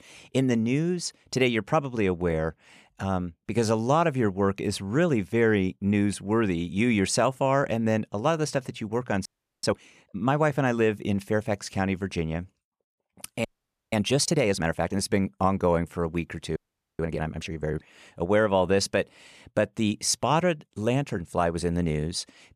in the news today, you're probably aware. Um because a lot of your work is really very newsworthy. You yourself are, and then a lot of the stuff that you work on. So my wife and I live in Fairfax County, Virginia, and just today, as a matter of fact, and this has been ongoing for a week or two, and again, I'm I'm sure you're very aware of all this, but but the spotted lantern fly was in the news